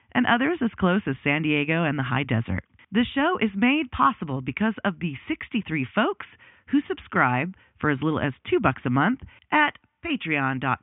and others as close as San Diego and the High Desert. The show is made possible because of the 63 folks who subscribe for as little as two bucks a month at